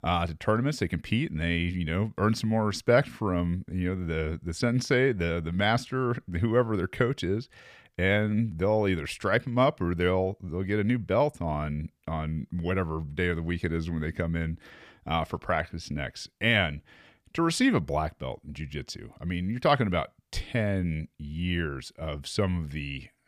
uh, to tournaments, they compete and they, you know, earn some more respect from, you know, the the sensei, the, the master, whoever their coach is. And they'll either stripe them up or they'll they'll get a new belt on on whatever day of the week it is when they come in uh, for practice next. And to receive a black belt in jiu-jitsu, I mean, you're talking about ten years of some of the